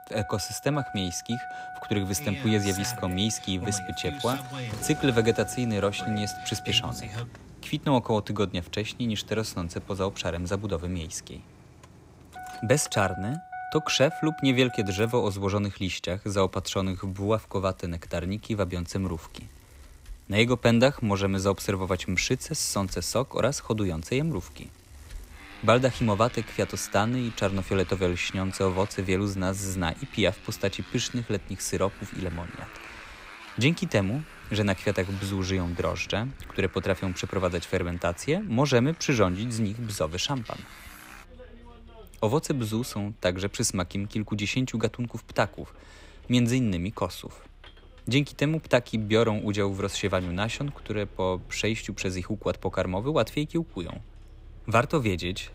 W ekosystemach miejskich, w których występuje zjawisko miejskiej wyspy ciepła, cykl wegetacyjny roślin jest przyspieszony. Kwitną około tygodnia wcześniej niż te rosnące poza obszarem zabudowy miejskiej. Bezczarny to krzew lub niewielkie drzewo o złożonych liściach, zaopatrzonych w bławkowate nektarniki wabiące mrówki. Na jego pędach możemy zaobserwować mszyce, ssące sok oraz hodujące je mrówki. Baldachimowate kwiatostany i czarnofioletowe lśniące owoce wielu z nas zna i pija w postaci pysznych letnich syropów i lemoniat. Dzięki temu że na kwiatach bzu żyją drożdże, które potrafią przeprowadzać fermentację, możemy przyrządzić z nich bzowy szampan. Owoce bzu są także przysmakiem kilkudziesięciu gatunków ptaków, między innymi kosów. Dzięki temu ptaki biorą udział w rozsiewaniu nasion, które po przejściu przez ich układ pokarmowy łatwiej kiełkują. Warto wiedzieć,